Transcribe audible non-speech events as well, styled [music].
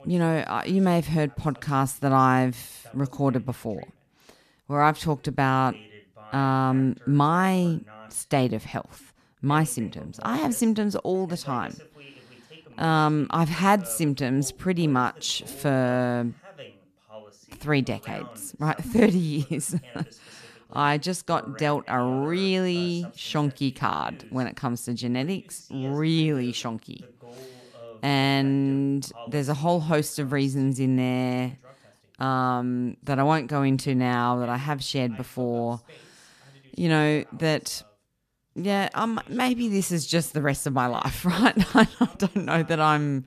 you know, you may have heard podcasts that I've recorded before where I've talked about um, my state of health, my symptoms. I have symptoms all the time. Um, I've had symptoms pretty much for. Three decades, right? Thirty years. [laughs] I just got dealt a really shonky card when it comes to genetics. Really shonky. And there's a whole host of reasons in there um, that I won't go into now. That I have shared before. You know that, yeah. Um, maybe this is just the rest of my life, right? [laughs] I don't know that I'm